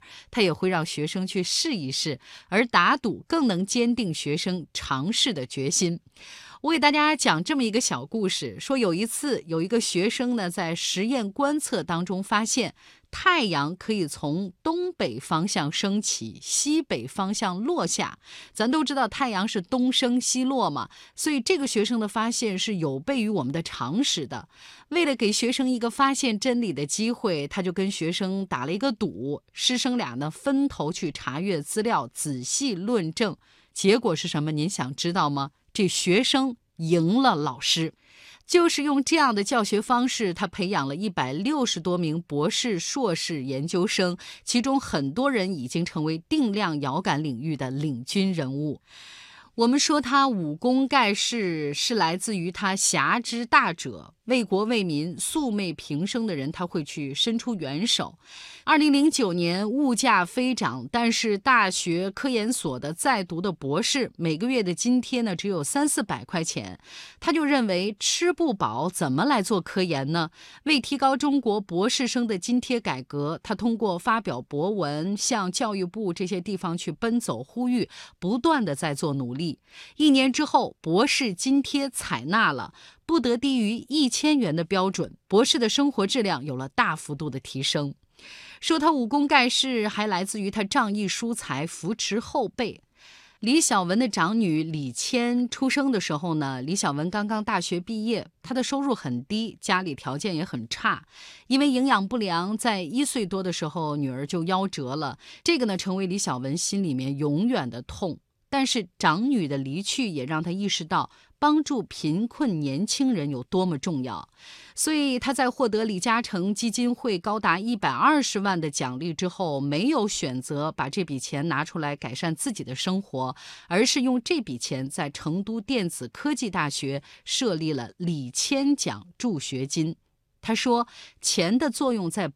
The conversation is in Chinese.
，他也会让学生去试一试。而打赌更能坚定学生尝试的决心。我给大家讲这么一个小故事：说有一次，有一个学生呢，在实验观测当中发现。太阳可以从东北方向升起，西北方向落下。咱都知道太阳是东升西落嘛，所以这个学生的发现是有悖于我们的常识的。为了给学生一个发现真理的机会，他就跟学生打了一个赌，师生俩呢分头去查阅资料，仔细论证。结果是什么？您想知道吗？这学生。赢了老师，就是用这样的教学方式，他培养了一百六十多名博士、硕士研究生，其中很多人已经成为定量遥感领域的领军人物。我们说他武功盖世，是来自于他侠之大者，为国为民，素昧平生的人，他会去伸出援手。二零零九年物价飞涨，但是大学科研所的在读的博士每个月的津贴呢，只有三四百块钱，他就认为吃不饱，怎么来做科研呢？为提高中国博士生的津贴改革，他通过发表博文，向教育部这些地方去奔走呼吁，不断的在做努力。一年之后，博士津贴采纳了不得低于一千元的标准，博士的生活质量有了大幅度的提升。说他武功盖世，还来自于他仗义疏财、扶持后辈。李小文的长女李谦出生的时候呢，李小文刚刚大学毕业，他的收入很低，家里条件也很差，因为营养不良，在一岁多的时候女儿就夭折了。这个呢，成为李小文心里面永远的痛。但是长女的离去也让他意识到帮助贫困年轻人有多么重要，所以他在获得李嘉诚基金会高达一百二十万的奖励之后，没有选择把这笔钱拿出来改善自己的生活，而是用这笔钱在成都电子科技大学设立了李谦奖助学金。他说：“钱的作用在